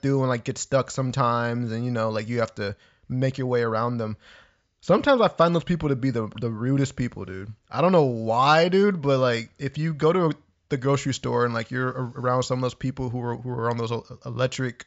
through and like get stuck sometimes and you know like you have to make your way around them sometimes i find those people to be the, the rudest people dude i don't know why dude but like if you go to a the grocery store, and like you're around some of those people who are, who are on those electric